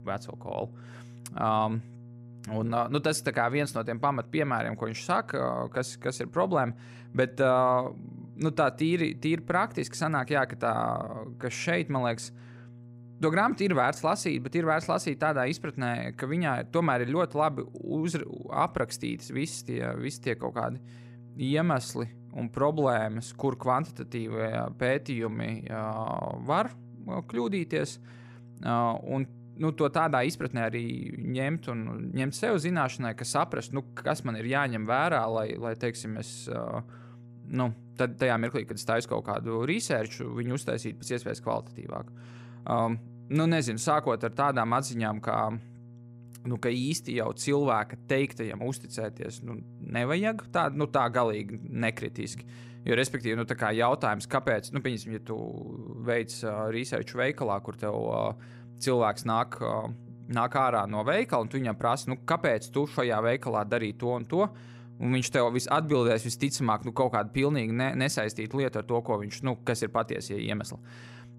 veco kolu. Un, nu, tas ir viens no tiem pamatiem, ko viņš saka, kas, kas ir problēma. Nu, Tāpat īsi tā, ka tā, manuprāt, daikta grāmatā ir vērts lasīt, bet tā ir vērts lasīt tādā izpratnē, ka viņā joprojām ir ļoti labi aprakstīts visi tie, tie kaut kādi iemesli un problēmas, kur kvalitātīvi pētījumi var kļūt. Nu, to tādā izpratnē arī ņemt no sevis zināšanai, ka saprast, nu, kas man ir jāņem vērā, lai, lai teiksim, nu, tādā mirklī, kad es taisīju kaut kādu izpētēju, nu, ka, nu, ka jau tādu izpētēju, jau tādu izpētēju, ka pašai tam īstenībā uzticēties cilvēkam, nu, nevajag tā, nu, tā galīgi nekritiski. Jo, respektīvi, nu, kā jautājums, kāpēc, nu, piemēram, ja tu veic pētījumu veikalā, kur tev? Cilvēks nākā nāk rāāno no veikala, un viņš viņam prasa, nu, kāpēc tu šajā veikalā darīji to un to. Un viņš tev vis atbildēs, visticamāk atbildēs, nu, ka kaut kāda pilnīgi nesaistīta lieta ir tas, nu, kas ir patiesīja iemesla.